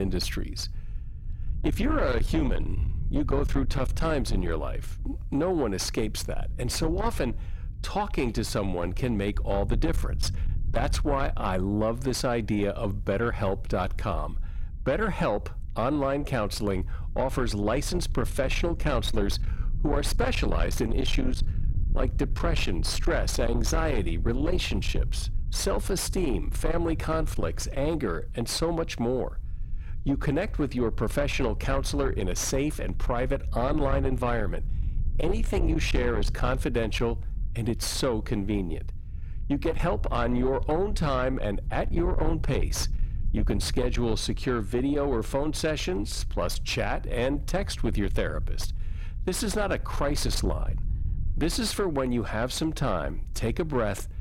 industries. If you're a human, you go through tough times in your life. No one escapes that. And so often, talking to someone can make all the difference. That's why I love this idea of BetterHelp.com. BetterHelp online counseling offers licensed professional counselors who are specialized in issues like depression, stress, anxiety, relationships. Self esteem, family conflicts, anger, and so much more. You connect with your professional counselor in a safe and private online environment. Anything you share is confidential and it's so convenient. You get help on your own time and at your own pace. You can schedule secure video or phone sessions, plus chat and text with your therapist. This is not a crisis line. This is for when you have some time, take a breath,